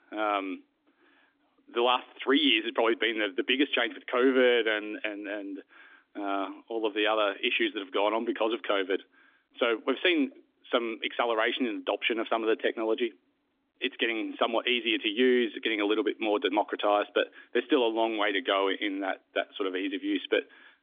um, the last three years has probably been the, the biggest change with COVID and, and, and uh, all of the other issues that have gone on because of COVID. So, we've seen some acceleration and adoption of some of the technology. It's getting somewhat easier to use, getting a little bit more democratized, but there's still a long way to go in that that sort of ease of use. But